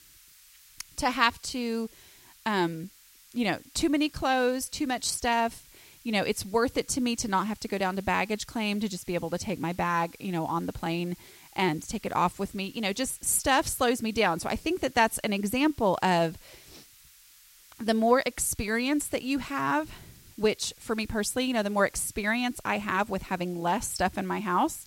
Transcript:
To have to, um, you know, too many clothes, too much stuff. You know, it's worth it to me to not have to go down to baggage claim to just be able to take my bag, you know, on the plane and take it off with me. You know, just stuff slows me down. So I think that that's an example of the more experience that you have, which for me personally, you know, the more experience I have with having less stuff in my house,